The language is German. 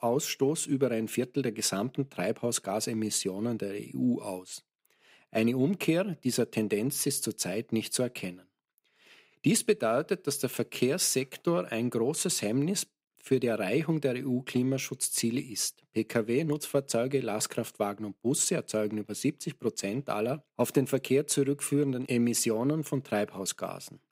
über ein Viertel der gesamten Treibhausgasemissionen der EU aus. Eine Umkehr dieser Tendenz ist zurzeit nicht zu erkennen. Dies bedeutet, dass der Verkehrssektor ein großes Hemmnis für die Erreichung der EU-Klimaschutzziele ist. Pkw, Nutzfahrzeuge, Lastkraftwagen und Busse erzeugen über 70 Prozent aller auf den Verkehr zurückführenden Emissionen von Treibhausgasen.